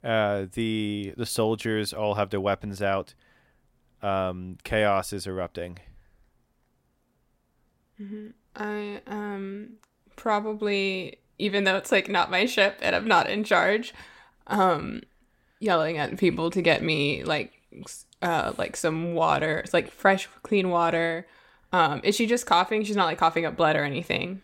the The soldiers all have their weapons out. Um, chaos is erupting. Mm-hmm. I, um, probably, even though it's, like, not my ship and I'm not in charge, um, yelling at people to get me, like, uh, like, some water. It's, like, fresh, clean water. Um, is she just coughing? She's not, like, coughing up blood or anything,